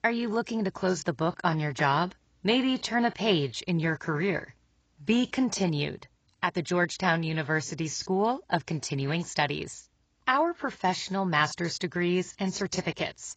Are you looking to close the book on your job? Maybe turn a page in your career? Be continued at the Georgetown University School of Continuing Studies. Our professional master's degrees and certificates